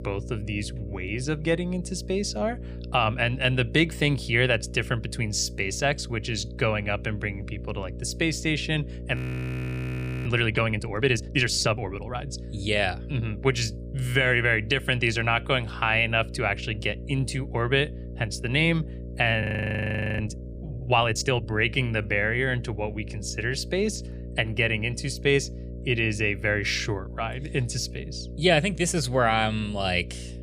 both of these ways of getting into space are. Um, and, and the big thing here that's different between SpaceX, which is going up and bringing people to like the space station and literally going into orbit, is these are suborbital rides. Yeah. Mm-hmm, which is very, very different. These are not going high enough to actually get into orbit, hence the name. And while it's still breaking the barrier into what we consider space and getting into space. It is a very short ride into space. Yeah, I think this is where I'm like,